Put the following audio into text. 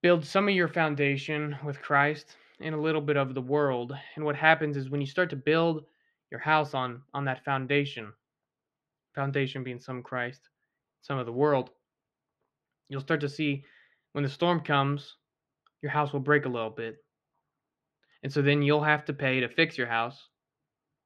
build some of your foundation with Christ and a little bit of the world. And what happens is when you start to build your house on, on that foundation foundation being some Christ, some of the world you'll start to see when the storm comes. Your house will break a little bit. and so then you'll have to pay to fix your house.